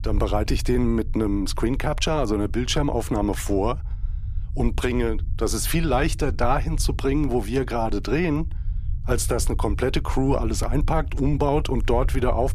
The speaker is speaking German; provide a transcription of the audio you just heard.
Dann bereite ich den mit einem Screen Capture, also einer Bildschirmaufnahme vor und bringe, das ist viel leichter dahin zu bringen, wo wir gerade drehen, als dass eine komplette Crew alles einpackt, umbaut und dort wieder